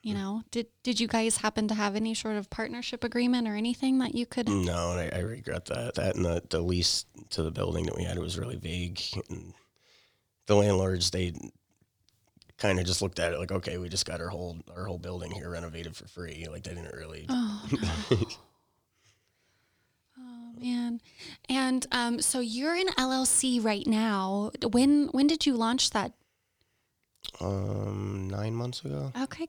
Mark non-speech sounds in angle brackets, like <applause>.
You know did Did you guys happen to have any sort of partnership agreement or anything that you could? No, I, I regret that. That and the, the lease to the building that we had it was really vague, and the landlords they kind of just looked at it like okay we just got our whole our whole building here renovated for free. Like they didn't really Oh, no. <laughs> oh man. And um so you're in LLC right now. When when did you launch that um nine months ago okay